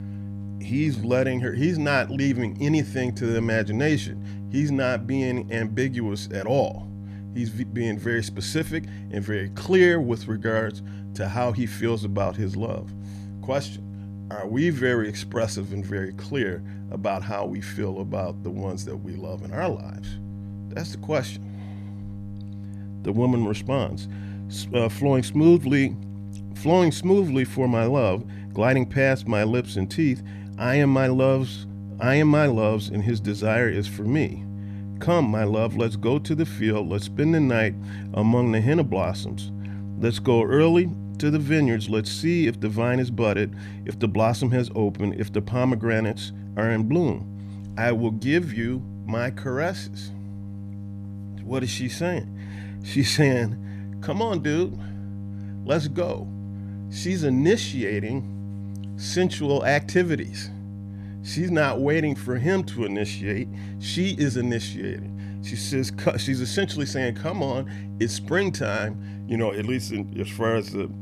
he's letting her he's not leaving anything to the imagination he's not being ambiguous at all he's v- being very specific and very clear with regards to how he feels about his love question are we very expressive and very clear about how we feel about the ones that we love in our lives that's the question the woman responds uh, flowing smoothly Flowing smoothly for my love, gliding past my lips and teeth, I am my love's, I am my love's and his desire is for me. Come my love, let's go to the field, let's spend the night among the henna blossoms. Let's go early to the vineyards, let's see if the vine is budded, if the blossom has opened, if the pomegranates are in bloom. I will give you my caresses. What is she saying? She's saying, "Come on, dude, let's go." She's initiating sensual activities. She's not waiting for him to initiate. She is initiating. She says, she's essentially saying, Come on, it's springtime. You know, at least in, as far as the,